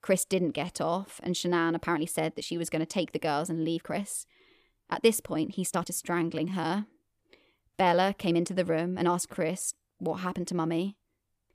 Chris didn't get off, and Shanann apparently said that she was going to take the girls and leave Chris. At this point, he started strangling her. Bella came into the room and asked Chris what happened to Mummy.